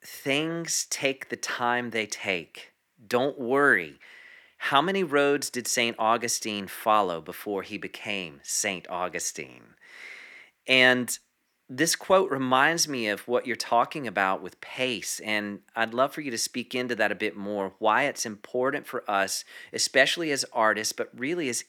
things take the time they take, don't worry. How many roads did St. Augustine follow before he became St. Augustine? And this quote reminds me of what you're talking about with pace. And I'd love for you to speak into that a bit more why it's important for us, especially as artists, but really as